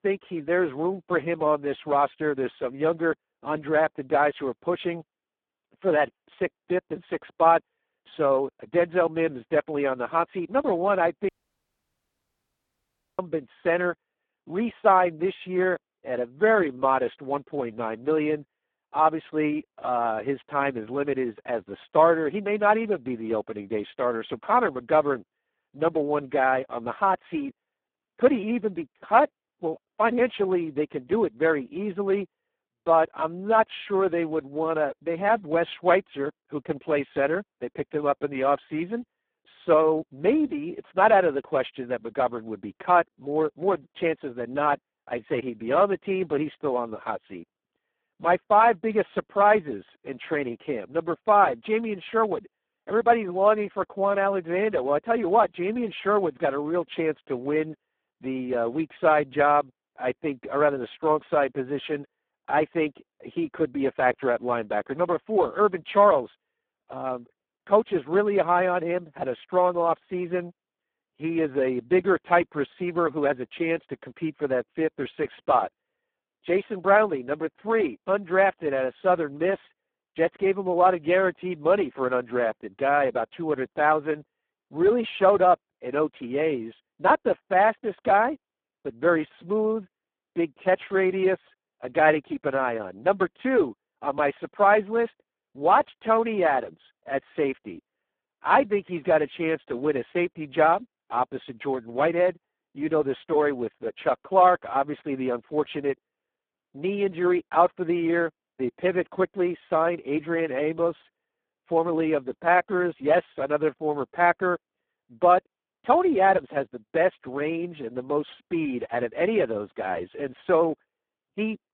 think he. There's room for him on this roster. There's some younger, undrafted guys who are pushing for that sixth, fifth and sixth spot. So Denzel Mims definitely on the hot seat. Number one, I think incumbent center, re-signed this year. At a very modest 1.9 million, obviously uh, his time is limited as, as the starter. He may not even be the opening day starter. So Connor McGovern, number one guy on the hot seat, could he even be cut? Well, financially they can do it very easily, but I'm not sure they would want to. They have Wes Schweitzer who can play center. They picked him up in the off season. so maybe it's not out of the question that McGovern would be cut. More more chances than not. I'd say he'd be on the team, but he's still on the hot seat. My five biggest surprises in training camp. Number five, Jamie and Sherwood. Everybody's longing for Quan Alexander. Well, I tell you what, Jamie and Sherwood's got a real chance to win the uh, weak side job, I think, or rather the strong side position. I think he could be a factor at linebacker. Number four, Urban Charles. Um, coach is really high on him, had a strong off season. He is a bigger type receiver who has a chance to compete for that 5th or 6th spot. Jason Brownlee, number 3, undrafted at a Southern miss, Jets gave him a lot of guaranteed money for an undrafted guy about 200,000. Really showed up in OTAs, not the fastest guy, but very smooth, big catch radius, a guy to keep an eye on. Number 2 on my surprise list, watch Tony Adams at safety. I think he's got a chance to win a safety job. Opposite Jordan Whitehead. You know the story with the Chuck Clark, obviously the unfortunate knee injury out for the year. They pivot quickly, sign Adrian Amos, formerly of the Packers. Yes, another former Packer. But Tony Adams has the best range and the most speed out of any of those guys. And so he